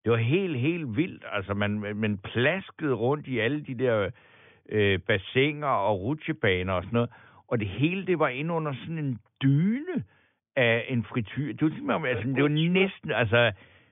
Det var helt, helt vildt, altså, man, man plaskede rundt i alle de der øh, bassiner og rutsjebaner og sådan noget, og det hele, det var ind under sådan en dyne af en frityr. Du, mig om, altså, det var næsten, altså, at,